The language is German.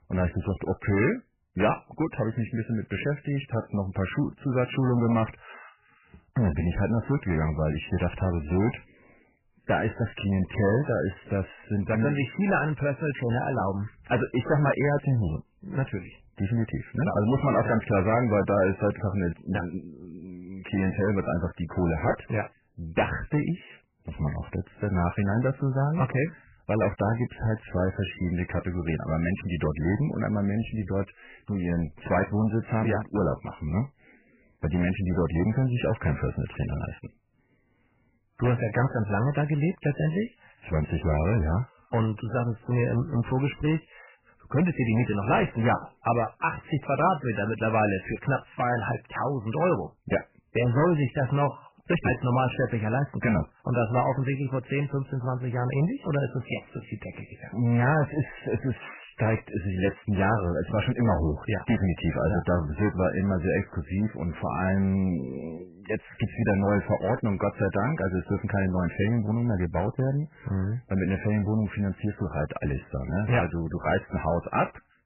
da habe ich gesagt, okay, ja, gut, habe ich mich ein bisschen mit beschäftigt, habe noch ein paar Zusatzschulungen gemacht. Und dann bin ich halt nach söd gegangen, weil ich gedacht habe, söd da ist das Klientel, da ist das... sind Da die, können sich viele einen Personal-Trainer erlauben. Also ich sage mal, eher als in Husum. Natürlich. Definitiv. Ne? Also muss man auch ja. ganz klar sagen, weil da ist halt einfach eine, eine ja. Klientel, was einfach die Kohle hat. Ja. Dachte ich, muss man auch jetzt Nachhinein dazu sagen. Okay. Weil auch da gibt es halt zwei verschiedene Kategorien. Einmal Menschen, die dort leben und einmal Menschen, die dort nur ihren Zweitwohnsitz haben ja. und Urlaub machen. Ne? Weil die Menschen, die dort leben, können sich auch keinen Personal Trainer leisten. Du hast ja ganz, ganz lange da gelebt letztendlich. 20 Jahre, ja. Und du sagtest zu mir im, im Vorgespräch, du könntest dir die Miete noch leisten, ja. Aber 80 Quadratmeter mittlerweile für knapp zweieinhalbtausend Euro. Ja. Wer soll sich das noch. Richtig. Als normalsterblicher Leistung. Genau. Und das war offensichtlich vor 10, 15, 20 Jahren ähnlich? Oder ist es jetzt durch die Decke gegangen? Ja, es ist, es ist, steigt, es ist die letzten Jahre. Es war schon immer hoch. Ja. Definitiv. Also, ja. da, Söd war immer sehr exklusiv und vor allem, jetzt gibt es wieder neue Verordnungen, Gott sei Dank. Also, es dürfen keine neuen Ferienwohnungen mehr gebaut werden. Mhm. Weil mit einer Ferienwohnung finanzierst du halt alles da, ne? ja. weil du, du, reißt ein Haus ab,